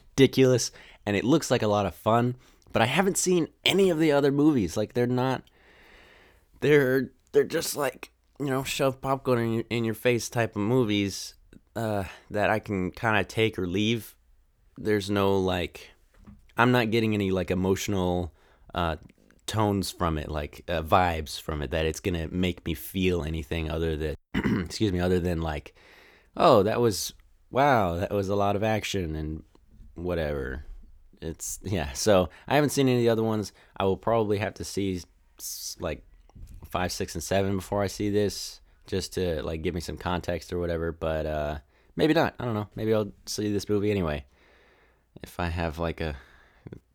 and it looks like a lot of fun but i haven't seen any of the other movies like they're not they're they're just like you know shove popcorn in your, in your face type of movies uh, that i can kind of take or leave there's no like i'm not getting any like emotional uh, tones from it like uh, vibes from it that it's gonna make me feel anything other than excuse me other than like oh that was wow that was a lot of action and whatever it's yeah so i haven't seen any of the other ones i will probably have to see like 5 6 and 7 before i see this just to like give me some context or whatever but uh maybe not i don't know maybe i'll see this movie anyway if i have like a